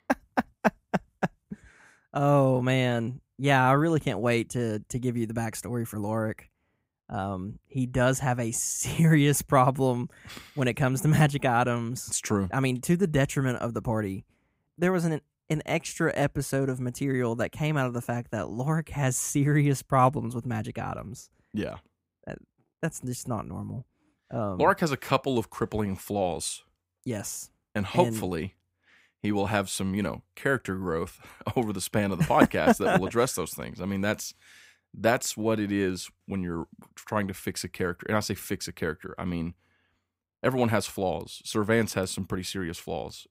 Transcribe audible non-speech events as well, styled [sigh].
[laughs] oh, man. Yeah, I really can't wait to to give you the backstory for Lorik. Um, he does have a serious problem when it comes to magic items. It's true. I mean, to the detriment of the party, there was an, an extra episode of material that came out of the fact that Lorik has serious problems with magic items. Yeah, that, that's just not normal. Um, Lark has a couple of crippling flaws. Yes, and hopefully, and he will have some you know character growth over the span of the podcast [laughs] that will address those things. I mean, that's that's what it is when you're trying to fix a character, and I say fix a character. I mean, everyone has flaws. Servance has some pretty serious flaws,